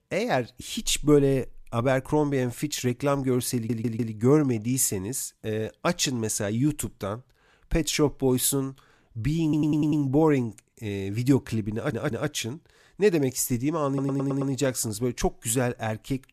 Eğer hiç böyle Abercrombie Fitch reklam görseli görmediyseniz... Açın mesela YouTube'dan Pet Shop Boys'un Being Boring video klibini açın. Ne demek istediğimi anlayacaksınız. Böyle çok güzel erkek